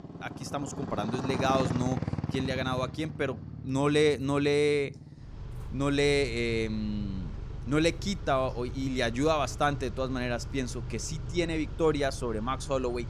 aquí estamos comparando es legados, ¿no? ¿Quién le ha ganado a quién? Pero... No le, no, le, no, le, eh, no le quita y le ayuda bastante. De todas maneras, pienso que sí tiene victoria sobre Max Holloway